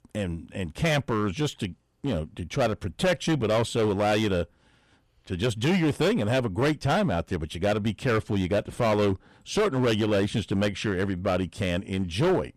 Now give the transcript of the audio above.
and and campers. Just to you know to try to protect you, but also allow you to. To just do your thing and have a great time out there, but you got to be careful. You got to follow certain regulations to make sure everybody can enjoy.